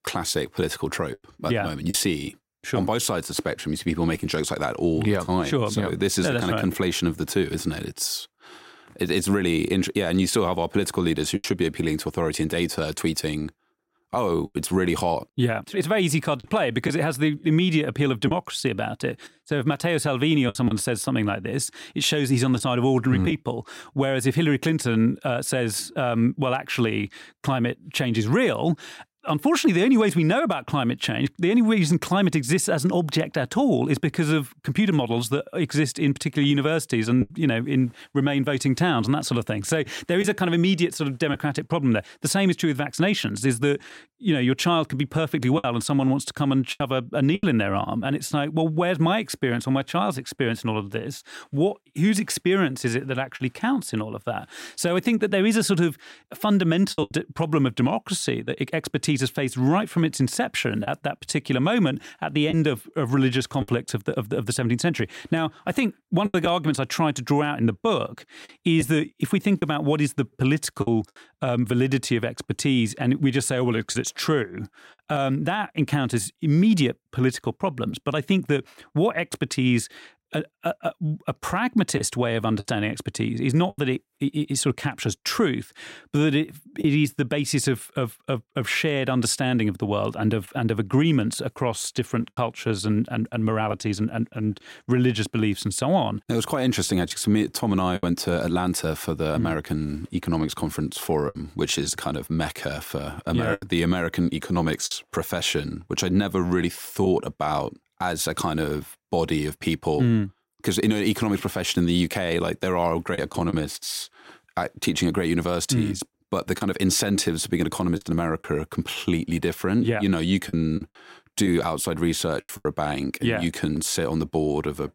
classic political trope yeah. at the moment. you see. Sure. On both sides of the spectrum, you see people making jokes like that all the yeah. time. Sure. So yeah. this is no, a kind of right. conflation of the two, isn't it? It's, it, it's really interesting. Yeah, and you still have our political leaders who should be appealing to authority and data tweeting, oh, it's really hot. Yeah, it's a very easy card to play because it has the immediate appeal of democracy about it. So if Matteo Salvini or someone says something like this, it shows he's on the side of ordinary mm. people. Whereas if Hillary Clinton uh, says, um, well, actually, climate change is real, Unfortunately, the only ways we know about climate change, the only reason climate exists as an object at all, is because of computer models that exist in particular universities and you know in remain voting towns and that sort of thing. So there is a kind of immediate sort of democratic problem there. The same is true with vaccinations: is that you know your child can be perfectly well, and someone wants to come and shove a needle in their arm, and it's like, well, where's my experience or my child's experience in all of this? What whose experience is it that actually counts in all of that? So I think that there is a sort of fundamental problem of democracy that expertise. Has faced right from its inception at that particular moment at the end of, of religious conflicts of the, of, the, of the 17th century. Now, I think one of the arguments I tried to draw out in the book is that if we think about what is the political um, validity of expertise and we just say, oh, well, because it's, it's true, um, that encounters immediate political problems. But I think that what expertise a, a, a pragmatist way of understanding expertise is not that it, it, it sort of captures truth, but that it, it is the basis of, of, of, of shared understanding of the world and of, and of agreements across different cultures and, and, and moralities and, and, and religious beliefs and so on. It was quite interesting actually, because Tom and I went to Atlanta for the mm-hmm. American Economics Conference Forum, which is kind of Mecca for Ameri- yeah. the American economics profession, which I'd never really thought about as a kind of body of people. Because mm. in an economic profession in the UK, like there are great economists at teaching at great universities, mm. but the kind of incentives of being an economist in America are completely different. Yeah. You know, you can do outside research for a bank and yeah. you can sit on the board of a